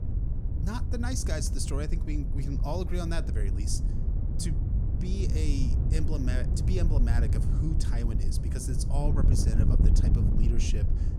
not the nice guys of the story i think we we can all agree on that at the very least to be a emblematic to be emblematic of who Tywin is because it's all representative of the type of leadership